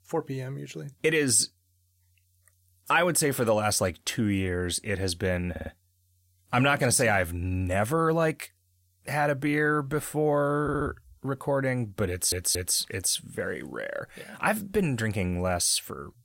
four PM usually. It is I would say for the last like two years, it has been I'm not gonna say I've never like had a beer before recording, but it's it's very rare. Yeah. I've been drinking less for